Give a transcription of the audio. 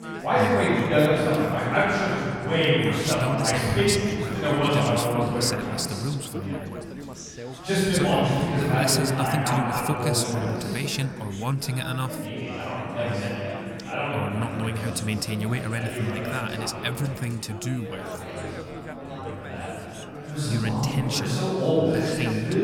the amount of body fat you're carrying. You are still the same person you were. All you did was follow a set list of rules for a little while. So, this has nothing to do with focus or motivation or wanting it enough. Um, or not knowing how to maintain your weight or anything like that. And it's everything to do with your intention behind